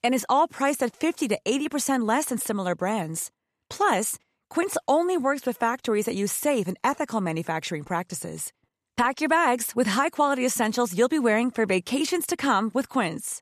And is all priced at 50 to 80% less than similar brands. Plus, Quince only works with factories that use safe and ethical manufacturing practices. Pack your bags with high quality essentials you'll be wearing for vacations to come with Quince.